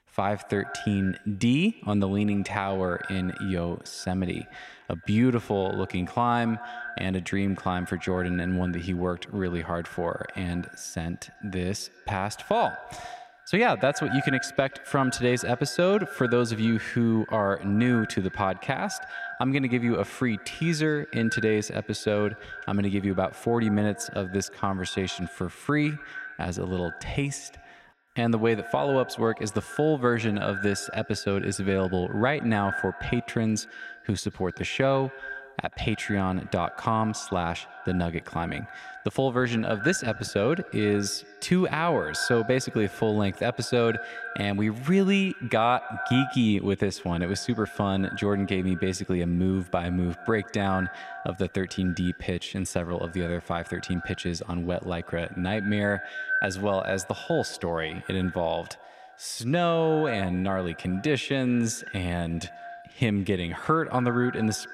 513D on the Leaning Tower in Yosemite. A beautiful looking climb and a dream climb for Jordan, and one that he worked really hard for and sent this past fall so yeah that's what you can expect from today's episode for those of you who are new to the podcast i'm going to give you a free teaser in today's episode i'm going to give you about 40 minutes of this conversation for free as a little taste and the way that follow-ups work is the full version of this episode is available right now for patrons who support the show at patreon.com slash the nugget climbing. The full version of this episode is two hours. So, basically, a full length episode. And we really got geeky with this one. It was super fun. Jordan gave me basically a move by move breakdown of the 13D pitch and several of the other 513 pitches on Wet Lycra Nightmare, as well as the whole story. It involved snow and gnarly conditions and him getting hurt on the route in the